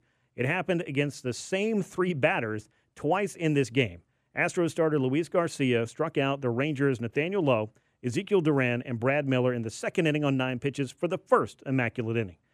it happened against the same three batters twice in this game Astros starter Luis Garcia struck out the Rangers Nathaniel Lowe Ezekiel Duran and Brad Miller in the second inning on nine pitches for the first immaculate inning